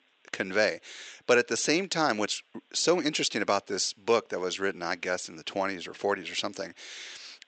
convey. But at the same time, what's so interesting about this book that was written, I guess, in the 20s or 40s or something,